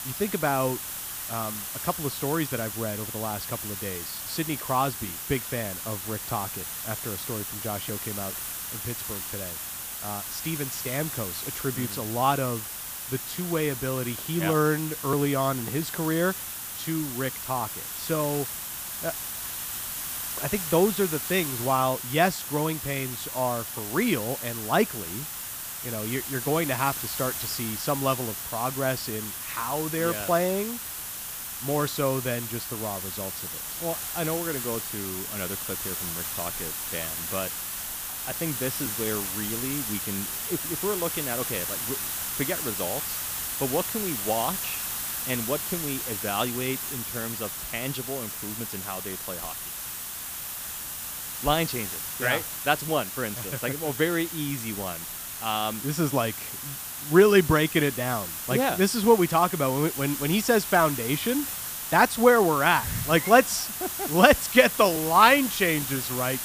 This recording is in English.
you think about um, a couple of stories that i've read over the last couple of days sidney crosby big fan of rick tockett after a story from josh yo came out in pittsburgh today uh, steven stamkos attributes mm-hmm. a lot of the two-way ability he yep. learned early on in his career to rick tockett so I think those are the things. While, yes, growing pains are for real and likely, you know, you're going to have to start to see some level of progress in how they're yes. playing more so than just the raw results of it. Well, I know we're going to go to another clip here from Rick Talkett, Dan, but I think this is where really we can, if, if we're looking at, okay, like, re- forget results, but what can we watch and what can we evaluate in terms of tangible improvements in how they play hockey? line changes, yeah. right? That's one for instance. Like a very easy one. Um, this is like really breaking it down. Like yeah. this is what we talk about when, we, when when he says foundation, that's where we're at. Like let's let's get the line changes right,